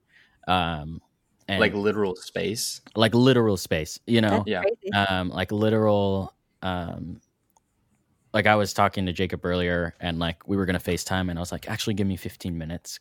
and like literal space, like literal space. You know, that's yeah, um, like literal. Um, like, I was talking to Jacob earlier, and like, we were gonna FaceTime, and I was like, actually, give me 15 minutes